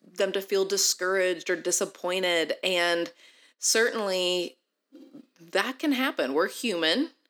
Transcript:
them to feel discouraged or disappointed, and certainly that can happen. We're human.